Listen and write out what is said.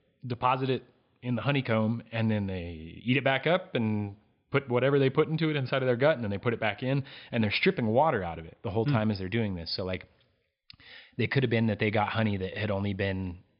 deposit it in the honeycomb and then they eat it back up and put whatever they put into it inside of their gut and then they put it back in and they're stripping water out of it the whole mm-hmm. time as they're doing this. So, like, they could have been that they got honey that had only been